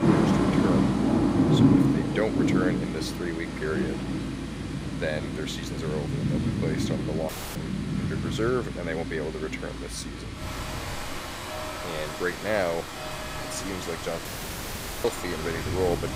players to return. So, if they don't return in this three week period, then their seasons are over and they'll be placed on the long term. Injured reserve, and they won't be able to return this season. And right now, it seems like Jonathan healthy and ready to roll, but